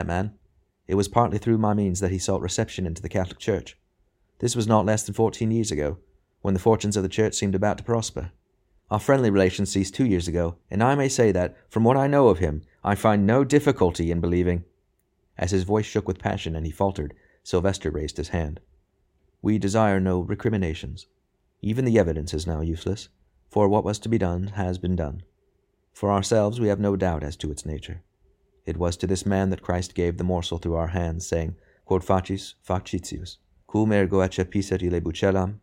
man. It was partly through my means that he sought reception into the Catholic Church. This was not less than fourteen years ago, when the fortunes of the Church seemed about to prosper. Our friendly relation ceased two years ago, and I may say that, from what I know of him, I find no difficulty in believing. As his voice shook with passion and he faltered, Sylvester raised his hand. We desire no recriminations. Even the evidence is now useless, for what was to be done has been done. For ourselves, we have no doubt as to its nature. It was to this man that Christ gave the morsel through our hands, saying, Quod facis, facitius, cum ergoece pisatile bucellam,